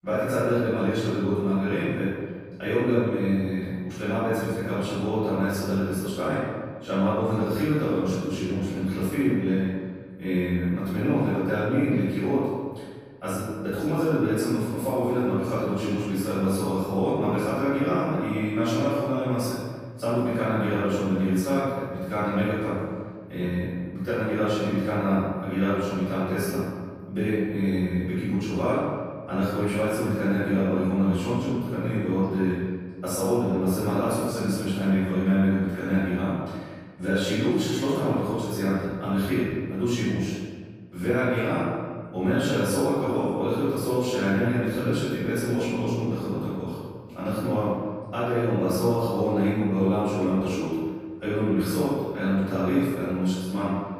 ועד יצא הדרך גם הליך של הגגות ומהגרים ו... היום גם אה, הושלמה בעצם לפני כמה שבועות המאי 10 ד.10.2 שאמרה בוא ונרחיב את הרעיון של דו שימוש למחלפים למטמנות לבתי עלמין לקירות. אז בתחום הזה בעצם נופר הוביל את מהפכת הדו שימוש בישראל בעשור האחרון מהפכת ההגירה היא מהשנה האחרונה למעשה. שמנו את מתקן ההגירה הראשון בניר יצחק את מתקן המגה המגפאק אה, מתקן ההגירה השני מתקן ההגירה הראשון מטעם טסלה ב, אה, בקיבוץ שובל. אנחנו עם 17 מתקני הגירה ברבעון הראשון שמותקנים ועוד uh, עשרות במעשה מעל עד סוף 2022 יהיה כבר 100 מגה מתקני הגירה. והשילוב של שלושת המהפכות שציינת המחיר הדו שימוש והגירה אומר שהעשור הקרוב הולך להיות עשור שהאנרגיה המתחדשת היא בעצם ראש בראש מול תחנות הכוח. אנחנו עד היום בעשור האחרון היינו בעולם שהוא עולם פשוט היו לנו מכסות היה לנו תעריף היה לנו משך זמן